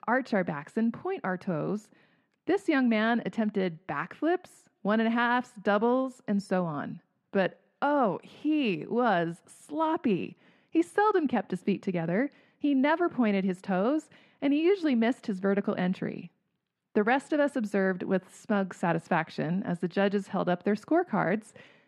arch our backs and point our toes, this young man attempted backflips, one and a halves, doubles, and so on. But oh he was sloppy. He seldom kept his feet together, he never pointed his toes, and he usually missed his vertical entry. The rest of us observed with smug satisfaction as the judges held up their scorecards